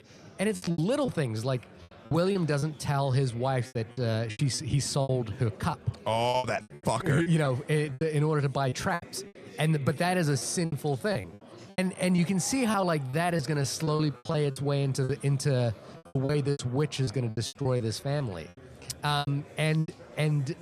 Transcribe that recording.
and it's little things like. William doesn't tell his wife that uh, she, he sold her cup. Oh that fucker, you know, in, in order to buy traps. And, but that is a sinful thing. And, and you can see how like that is going to slowly play its way into the, into the way this witch is going to destroy this family. Um, and And